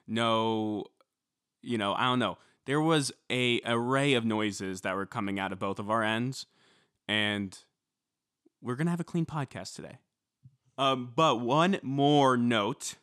No, you know I don't know. There was a array of noises that were coming out of both of our ends. And we're gonna have a clean podcast today. Um, but one more note